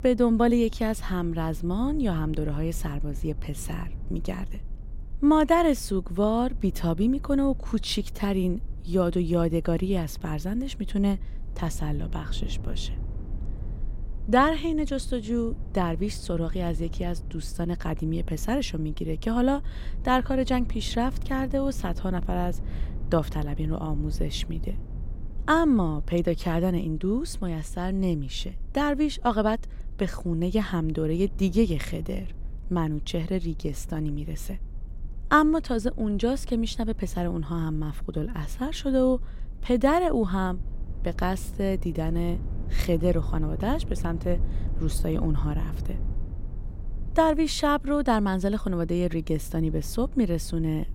به دنبال یکی از همرزمان یا همدوره های سربازی پسر می گرده. مادر سوگوار بیتابی میکنه و کوچیکترین یاد و یادگاری از فرزندش میتونه تسلا بخشش باشه. در حین جستجو درویش سراغی از یکی از دوستان قدیمی پسرش رو میگیره که حالا در کار جنگ پیشرفت کرده و صدها نفر از داوطلبین رو آموزش میده اما پیدا کردن این دوست میسر نمیشه درویش عاقبت به خونه همدوره دیگه خدر منوچهر ریگستانی میرسه اما تازه اونجاست که میشنوه پسر اونها هم مفقود الاثر شده و پدر او هم به قصد دیدن خدر و خانوادهش به سمت روستای اونها رفته. درویش شب رو در منزل خانواده ریگستانی به صبح میرسونه